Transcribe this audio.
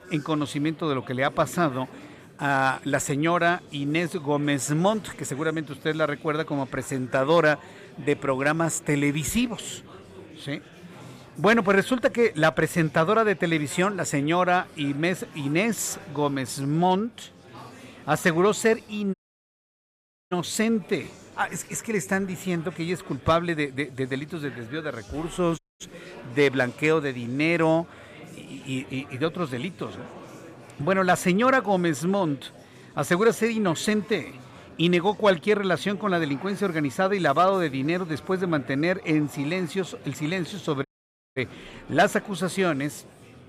en conocimiento de lo que le ha pasado a la señora Inés Gómez Mont, que seguramente usted la recuerda como presentadora de programas televisivos, ¿sí? Bueno, pues resulta que la presentadora de televisión, la señora Inés Gómez Mont aseguró ser inocente. Ah, es, es que le están diciendo que ella es culpable de, de, de delitos de desvío de recursos, de blanqueo de dinero y, y, y, y de otros delitos, ¿no? Bueno, la señora Gómez Mont asegura ser inocente y negó cualquier relación con la delincuencia organizada y lavado de dinero después de mantener en silencio el silencio sobre las acusaciones